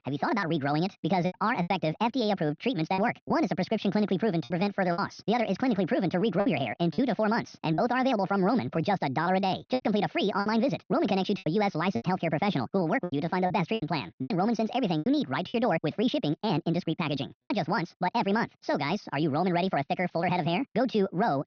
have you thought about regrowing it? Because there are effective FDA approved treatments that work. One is a prescription clinically proven to prevent further loss, the other is clinically proven to regrow your hair in two to four months. And both are available from Roman for just a dollar a day. Just complete a free online visit. Roman connects you to a U.S. licensed healthcare professional who will work with you to find the best treatment plan. Then Roman sends everything you need right to your door with free shipping and indiscreet packaging. Not just once, but every month. So guys, are you Roman ready for a thicker, fuller head of hair? Go to